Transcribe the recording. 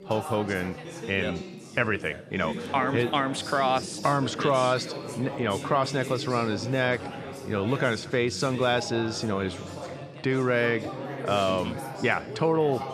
hulk hogan in yep. everything you know arms, his, arms crossed arms crossed ne- you know cross necklace around his neck you know look on his face sunglasses you know his do rag um, mm-hmm. yeah total